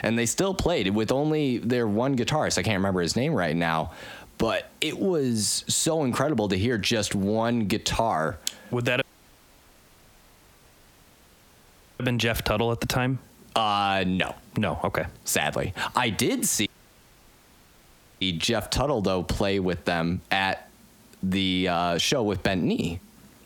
And they still played with only their one guitarist. I can't remember his name right now. But it was so incredible to hear just one guitar. Would that have been Jeff Tuttle at the time? Uh, no. No. Okay. Sadly. I did see Jeff Tuttle, though, play with them at the uh, show with Bent Knee.